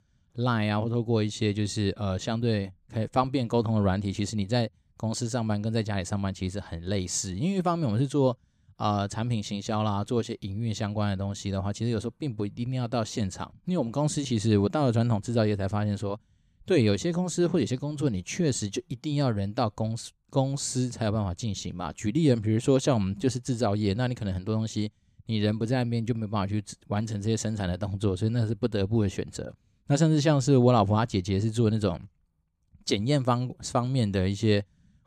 Line 啊，或透过一些就是呃相对可以方便沟通的软体，其实你在公司上班跟在家里上班其实很类似。因为一方面我们是做啊、呃、产品行销啦，做一些营运相关的东西的话，其实有时候并不一定要到现场。因为我们公司其实我到了传统制造业才发现说。对，有些公司或有些工作，你确实就一定要人到公司公司才有办法进行嘛。举例人比如说像我们就是制造业，那你可能很多东西你人不在那边，就没办法去完成这些生产的动作，所以那是不得不的选择。那甚至像是我老婆她姐姐是做那种检验方方面的一些